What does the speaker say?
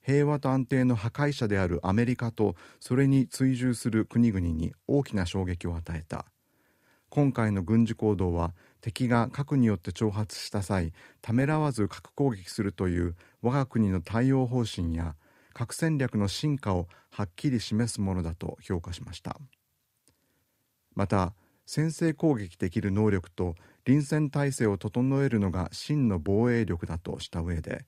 平和と安定の破壊者であるアメリカとそれに追従する国々に大きな衝撃を与えた今回の軍事行動は敵が核によって挑発した際ためらわず核攻撃するという我が国の対応方針や核戦略の進化をはっきり示すものだと評価しました。また先制攻撃できる能力と臨戦態勢を整えるのが真の防衛力だとした上で